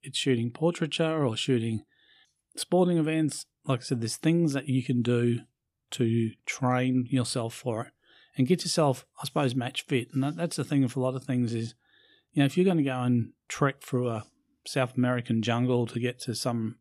it's shooting portraiture or shooting sporting events. like i said, there's things that you can do to train yourself for it and get yourself, i suppose, match fit. and that's the thing for a lot of things is, you know, if you're going to go and trek through a south american jungle to get to some